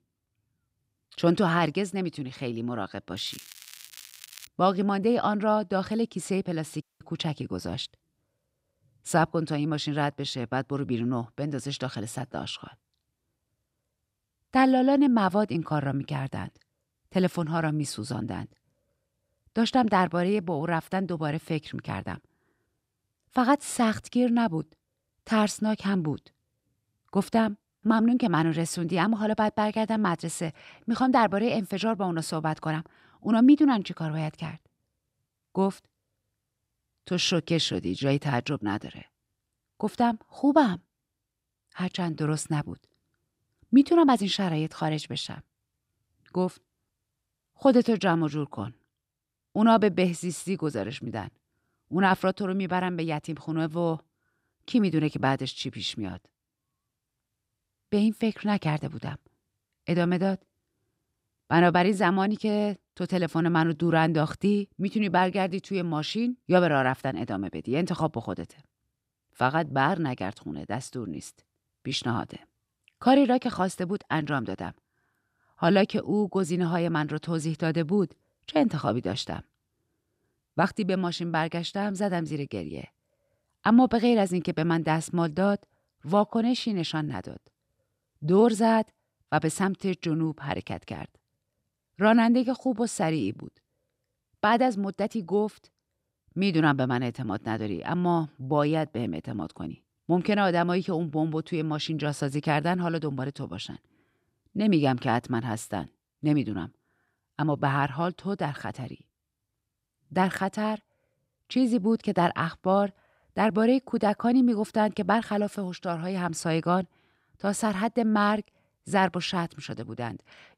چون تو هرگز نمیتونی خیلی مراقب باشی. باقی مانده آن را داخل کیسه پلاستیکی کوچکی گذاشت. سب کن تا این ماشین رد بشه بعد برو بیرون و بندازش داخل صد آشغال. دلالان مواد این کار را می کردند. تلفن ها را می سوزاندند. داشتم درباره با او رفتن دوباره فکر می کردم. فقط سختگیر نبود. ترسناک هم بود. گفتم ممنون که منو رسوندی اما حالا باید برگردم مدرسه. میخوام درباره انفجار با اونا صحبت کنم. اونا می دونن چه کار باید کرد. گفت تو شوکه شدی جایی تعجب نداره. گفتم خوبم. هرچند درست نبود. میتونم از این شرایط خارج بشم. گفت خودتو جمع و جور کن. اونا به بهزیستی گزارش میدن. اون افراد تو رو میبرن به یتیم خونه و کی میدونه که بعدش چی پیش میاد. به این فکر نکرده بودم. ادامه داد. بنابراین زمانی که تو تلفن منو دور انداختی میتونی برگردی توی ماشین یا به راه رفتن ادامه بدی. انتخاب با خودته. فقط بر نگرد خونه دستور نیست. پیشنهاده. کاری را که خواسته بود انجام دادم. حالا که او گزینه های من را توضیح داده بود چه انتخابی داشتم؟ وقتی به ماشین برگشتم زدم زیر گریه. اما به غیر از اینکه به من دستمال داد واکنشی نشان نداد. دور زد و به سمت جنوب حرکت کرد. راننده که خوب و سریعی بود. بعد از مدتی گفت میدونم به من اعتماد نداری اما باید به ام اعتماد کنی. ممکنه آدمایی که اون بمبو توی ماشین جاسازی کردن حالا دنبال تو باشن. نمیگم که حتما هستن. نمیدونم. اما به هر حال تو در خطری. در خطر چیزی بود که در اخبار درباره کودکانی میگفتند که برخلاف هشدارهای همسایگان تا سرحد مرگ ضرب و شتم شده بودند